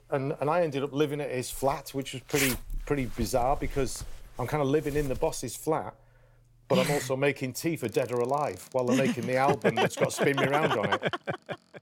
and and I ended up living at his flat which was pretty pretty bizarre because I'm kind of living in the boss's flat but I'm also making tea for dead or alive while I'm making the album that's got spin me around on it